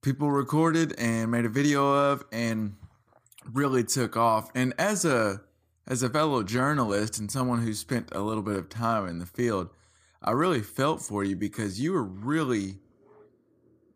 people recorded and made a video of and really took off and as a as a fellow journalist and someone who spent a little bit of time in the field I really felt for you because you were really